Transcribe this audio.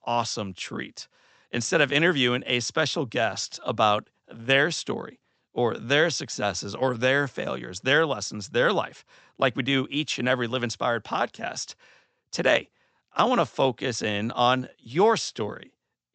awesome treat. Instead of interviewing a special guest about their story or their successes or their failures, their lessons, their life, like we do each and every Live Inspired podcast. Today, I want to focus in on your story,